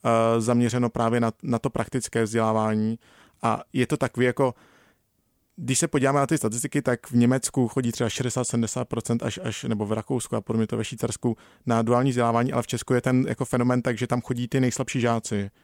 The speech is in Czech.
zaměřeno právě na, na to praktické vzdělávání. A je to takový jako, když se podíváme na ty statistiky, tak v Německu chodí třeba 60-70% až až, nebo v Rakousku a podobně to ve Šítarsku, na duální vzdělávání, ale v Česku je ten jako fenomen tak, že tam chodí ty nejslabší žáci,